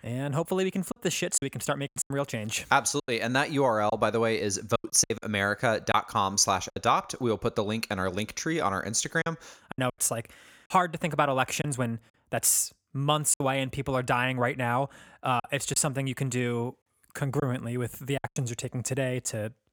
and hopefully we can flip this shit so we can start making some real change absolutely and that url by the way is votesaveamerica.com adopt we will put the link in our link tree on our instagram i know it's like hard to think about elections when that's months away and people are dying right now uh, it's just something you can do Congruently with the actions you're taking today to